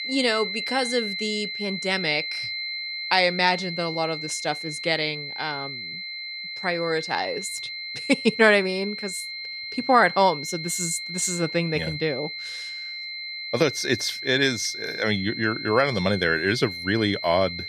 you know because of the pandemic I imagine that a lot of this stuff is getting um, prioritized. you know what I mean? Because people are at home, so this is this is a thing they yeah. can do. Although it's it's it is. I mean, you're you right on the money there. It is a really odd